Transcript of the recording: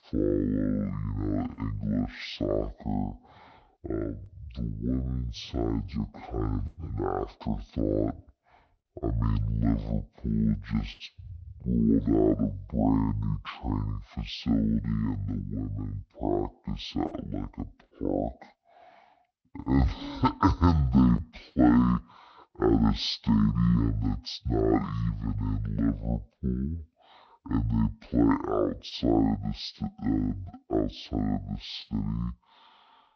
follow you know english soccer uh, the women's sides are kind of an afterthought i mean liverpool just rolled out a brand new training facility and the women practice at like a park and, and they play at a stadium that's not even in Liverpool and they play outside of, the, uh, outside of the city.